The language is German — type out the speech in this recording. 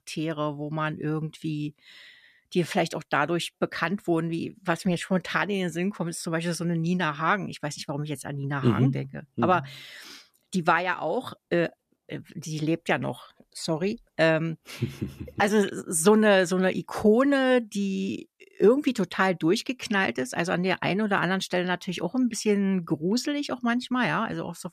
wo man irgendwie dir vielleicht auch dadurch bekannt wurden, wie was mir jetzt spontan in den Sinn kommt ist zum Beispiel so eine Nina Hagen. Ich weiß nicht, warum ich jetzt an Nina mhm. Hagen denke, aber die war ja auch äh, die lebt ja noch, sorry. Also, so eine, so eine Ikone, die irgendwie total durchgeknallt ist, also an der einen oder anderen Stelle natürlich auch ein bisschen gruselig auch manchmal, ja, also auch so